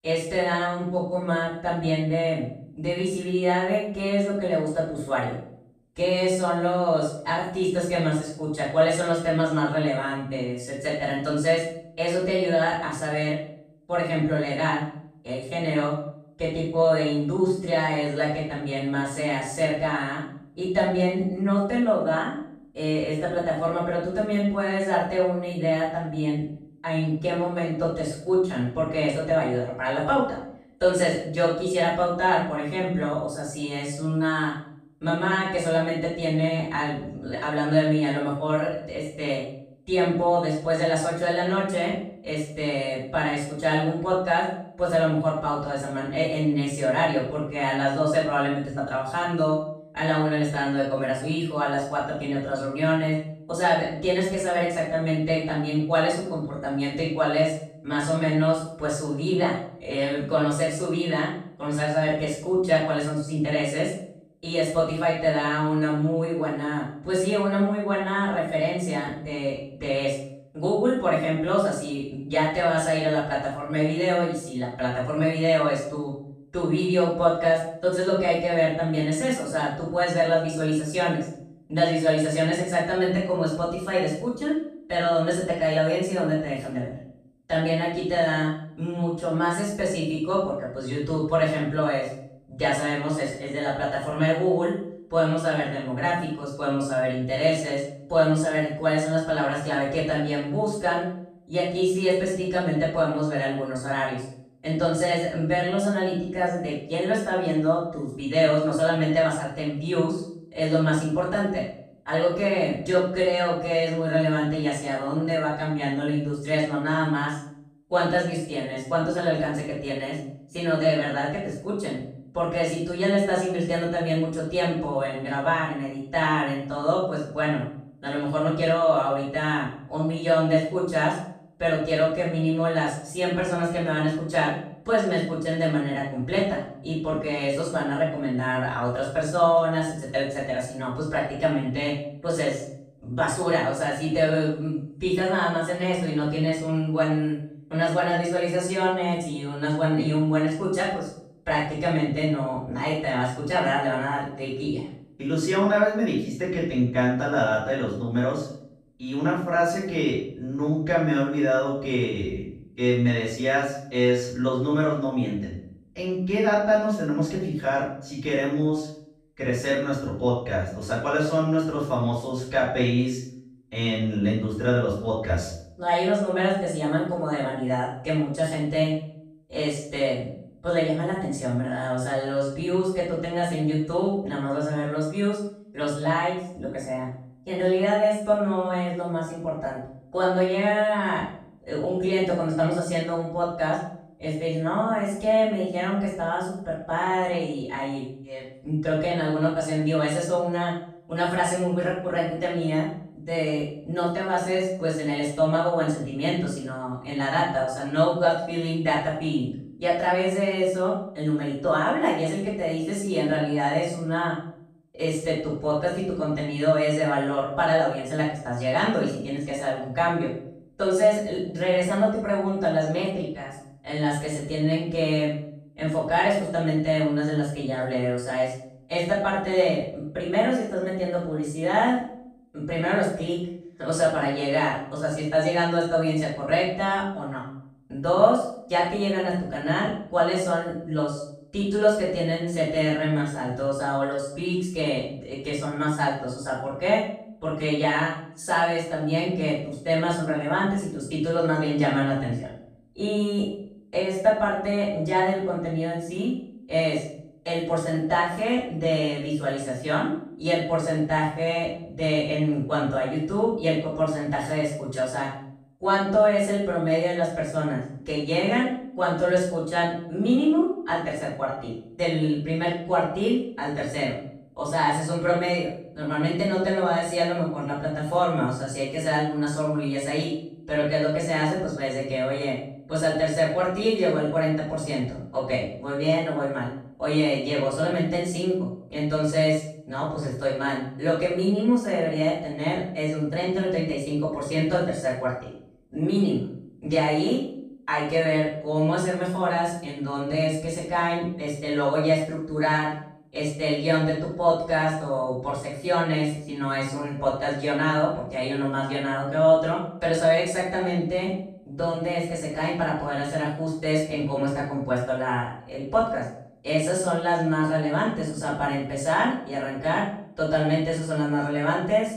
es, te da un poco más también de, de visibilidad de qué es lo que le gusta a tu usuario, qué son los artistas que más escucha, cuáles son los temas más relevantes, etc. Entonces, eso te ayuda a saber, por ejemplo, la edad, el género, qué tipo de industria es la que también más se acerca a, y también no te lo da eh, esta plataforma, pero tú también puedes darte una idea también en qué momento te escuchan porque esto te va a ayudar para la pauta entonces yo quisiera pautar por ejemplo o sea si es una mamá que solamente tiene al, hablando de mí a lo mejor este tiempo después de las 8 de la noche este para escuchar algún podcast pues a lo mejor pauto de esa man- en ese horario porque a las 12 probablemente está trabajando a la una le está dando de comer a su hijo a las cuatro tiene otras reuniones o sea, tienes que saber exactamente también cuál es su comportamiento y cuál es más o menos pues, su vida, eh, conocer su vida, conocer, saber qué escucha, cuáles son sus intereses. Y Spotify te da una muy buena, pues sí, una muy buena referencia de, de esto. Google, por ejemplo, o sea, si ya te vas a ir a la plataforma de video y si la plataforma de video es tu, tu video podcast, entonces lo que hay que ver también es eso. O sea, tú puedes ver las visualizaciones. Las visualizaciones exactamente como Spotify te escucha, pero donde se te cae la audiencia y dónde te dejan de ver. También aquí te da mucho más específico, porque pues YouTube, por ejemplo, es, ya sabemos, es, es de la plataforma de Google. Podemos saber demográficos, podemos saber intereses, podemos saber cuáles son las palabras clave que también buscan. Y aquí sí específicamente podemos ver algunos horarios. Entonces, ver los analíticas de quién lo está viendo tus videos, no solamente basarte en views. Es lo más importante. Algo que yo creo que es muy relevante y hacia dónde va cambiando la industria es no nada más cuántas views tienes, cuánto es el al alcance que tienes, sino de verdad que te escuchen. Porque si tú ya le estás invirtiendo también mucho tiempo en grabar, en editar, en todo, pues bueno, a lo mejor no quiero ahorita un millón de escuchas, pero quiero que mínimo las 100 personas que me van a escuchar, pues me escuchen de manera completa. Y porque esos van a recomendar a otras personas, etcétera, etcétera. Si no, pues prácticamente, pues es basura. O sea, si te fijas nada más en eso y no tienes un buen, unas buenas visualizaciones y, unas buen, y un buen escucha, pues prácticamente nadie no, te va a escuchar, ¿verdad? Le van a dar click y ya. Y Lucía, una vez me dijiste que te encanta la data y los números. Y una frase que nunca me he olvidado que que me decías es los números no mienten. ¿En qué data nos tenemos que fijar si queremos crecer nuestro podcast? O sea, ¿cuáles son nuestros famosos KPIs en la industria de los podcasts? No hay unos números que se llaman como de vanidad que mucha gente este pues le llama la atención, ¿verdad? O sea, los views que tú tengas en YouTube, nada más vas a ver los views, los likes, lo que sea. Y en realidad esto no es lo más importante. Cuando llega un cliente cuando estamos haciendo un podcast, este dice, no, es que me dijeron que estaba súper padre y, ahí, y creo que en alguna ocasión digo, esa es eso una, una frase muy recurrente mía de no te bases pues en el estómago o en sentimientos, sino en la data, o sea, no gut feeling, data feeling. Y a través de eso, el numerito habla y es el que te dice si en realidad es una, este, tu podcast y tu contenido es de valor para la audiencia en la que estás llegando y si tienes que hacer algún cambio. Entonces, regresando a tu pregunta, las métricas en las que se tienen que enfocar es justamente una de las que ya hablé. O sea, es esta parte de primero si estás metiendo publicidad, primero los clics, o sea, para llegar. O sea, si estás llegando a esta audiencia correcta o no. Dos, ya que llegan a tu canal, ¿cuáles son los títulos que tienen CTR más altos? O sea, o los clics que, que son más altos. O sea, ¿por qué? Porque ya sabes también que tus temas son relevantes y tus títulos más bien llaman la atención. Y esta parte ya del contenido en sí es el porcentaje de visualización y el porcentaje de en cuanto a YouTube y el porcentaje de escucha. O sea, cuánto es el promedio de las personas que llegan, cuánto lo escuchan mínimo al tercer cuartil, del primer cuartil al tercero. O sea, haces un promedio. Normalmente no te lo va a decir a lo mejor la plataforma, o sea, si sí hay que hacer algunas formulillas ahí. Pero ¿qué es lo que se hace? Pues ves de que, oye, pues al tercer cuartil llegó el 40%. Ok, voy bien o voy mal. Oye, llegó solamente el 5%, entonces, no, pues estoy mal. Lo que mínimo se debería de tener es de un 30 o un 35% al tercer cuartil. Mínimo. De ahí hay que ver cómo hacer mejoras, en dónde es que se caen, este, luego ya estructurar. Este, el guión de tu podcast o por secciones, si no es un podcast guionado, porque hay uno más guionado que otro, pero saber exactamente dónde es que se caen para poder hacer ajustes en cómo está compuesto la, el podcast. Esas son las más relevantes, o sea, para empezar y arrancar, totalmente esas son las más relevantes.